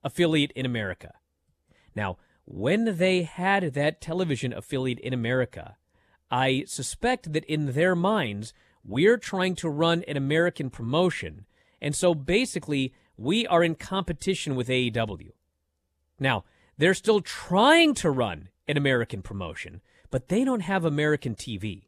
affiliate in America. Now. When they had that television affiliate in America, I suspect that in their minds, we're trying to run an American promotion, and so basically, we are in competition with AEW. Now, they're still trying to run an American promotion, but they don't have American TV.